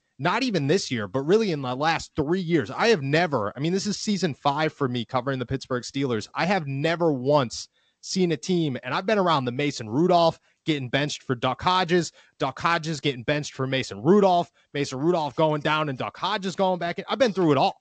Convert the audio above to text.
Not even this year, but really in the last three years. I have never, I mean, this is season five for me covering the Pittsburgh Steelers. I have never once seen a team, and I've been around the Mason Rudolph getting benched for Duck Hodges, Duck Hodges getting benched for Mason Rudolph, Mason Rudolph going down and Duck Hodges going back in. I've been through it all.